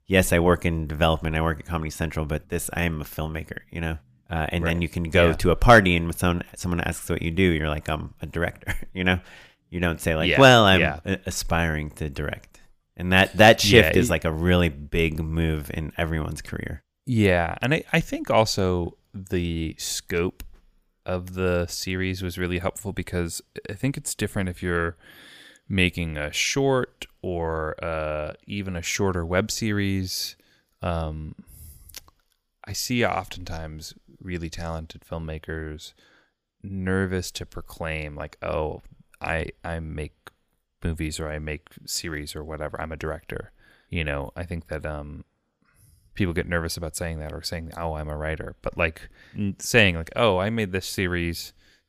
yes, I work in development. I work at Comedy Central, but this I am a filmmaker. You know, uh, and right. then you can go yeah. to a party, and someone someone asks what you do. You're like, I'm a director. You know, you don't say like, yeah. well, I'm yeah. a- aspiring to direct. And that that shift yeah. is like a really big move in everyone's career. Yeah, and I I think also the scope. Of the series was really helpful because I think it's different if you're making a short or uh, even a shorter web series. Um, I see oftentimes really talented filmmakers nervous to proclaim like, "Oh, I I make movies or I make series or whatever. I'm a director." You know, I think that. Um, people get nervous about saying that or saying oh i'm a writer but like saying like oh i made this series